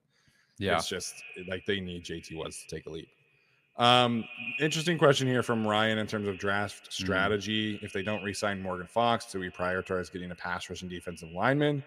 yeah, it's just like they need JT was to take a leap. Um, interesting question here from Ryan in terms of draft strategy. Mm. If they don't resign Morgan Fox, do we prioritize getting a pass rushing defensive lineman?